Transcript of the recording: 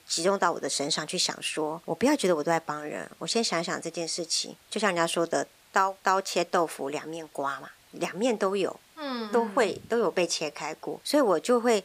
集中到我的身上去想说，说我不要觉得我都在帮人，我先想想这件事情。就像人家说的，刀刀切豆腐两面刮嘛，两面都有。嗯，都会都有被切开过，所以我就会